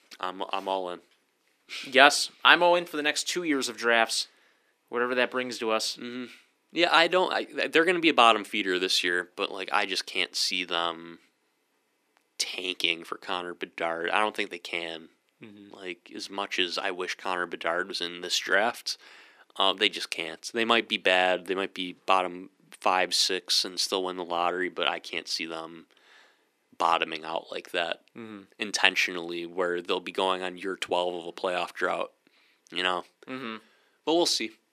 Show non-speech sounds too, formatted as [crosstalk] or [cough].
I'm I'm all in. [laughs] yes, I'm all in for the next two years of drafts whatever that brings to us mm-hmm. yeah i don't I, they're going to be a bottom feeder this year but like i just can't see them tanking for connor bedard i don't think they can mm-hmm. like as much as i wish connor bedard was in this draft uh, they just can't they might be bad they might be bottom five six and still win the lottery but i can't see them bottoming out like that mm-hmm. intentionally where they'll be going on year 12 of a playoff drought you know mm-hmm. but we'll see